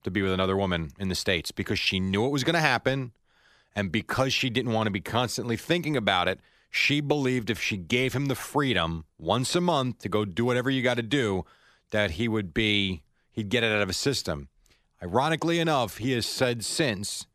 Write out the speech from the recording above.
to be with another woman in the States because she knew it was going to happen. And because she didn't want to be constantly thinking about it, she believed if she gave him the freedom once a month to go do whatever you got to do, that he would be, he'd get it out of a system. Ironically enough, he has said since,